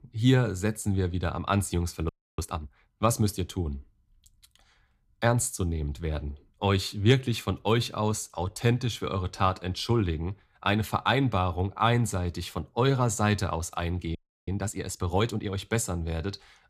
Hier setzen wir wieder am Anziehungsverlust an. Was müsst ihr tun? Ernstzunehmend werden. Euch wirklich von euch aus authentisch für eure Tat entschuldigen, eine Vereinbarung einseitig von eurer Seite aus eingehen, dass ihr es bereut und ihr euch bessern werdet,